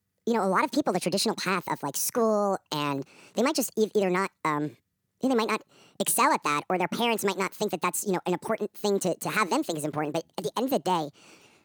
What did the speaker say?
you know, a lot of people the traditional path of like school and they might just either not um they might not excel at that or their parents might not think that that's, you know, an important thing to to have them think is important but at the end of the day